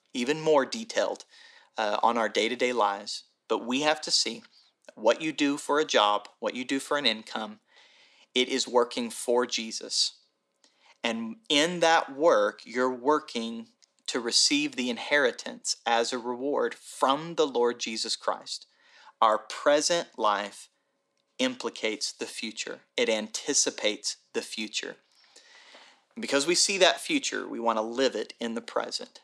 even more detailed uh, on our day to day lives, but we have to see what you do for a job, what you do for an income, it is working for Jesus. And in that work, you're working to receive the inheritance as a reward from the Lord Jesus Christ. Our present life implicates the future, it anticipates the future because we see that future we want to live it in the present